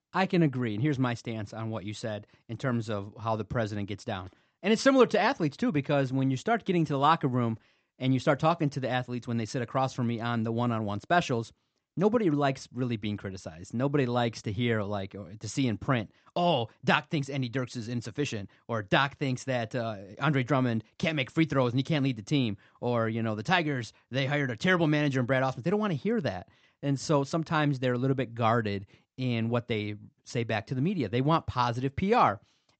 I can agree, and here's my stance on what you said in terms of how the president gets down. And it's similar to athletes, too, because when you start getting to the locker room and you start talking to the athletes when they sit across from me on the one-on-one specials, Nobody likes really being criticized. Nobody likes to hear, like, or to see in print, oh, Doc thinks Andy Dirks is insufficient, or Doc thinks that uh, Andre Drummond can't make free throws and he can't lead the team, or, you know, the Tigers, they hired a terrible manager in Brad Austin. They don't want to hear that. And so sometimes they're a little bit guarded in what they say back to the media. They want positive PR.